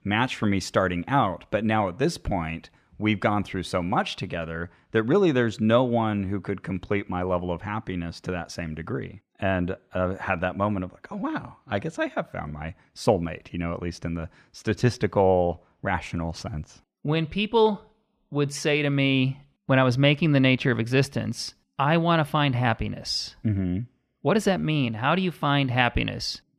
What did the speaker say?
match for me starting out. But now at this point, we've gone through so much together that really there's no one who could complete my level of happiness to that same degree. And I uh, had that moment of like, oh, wow, I guess I have found my soulmate, you know, at least in the statistical, rational sense. When people would say to me, when I was making The Nature of Existence, I want to find happiness. Mm-hmm. What does that mean? How do you find happiness?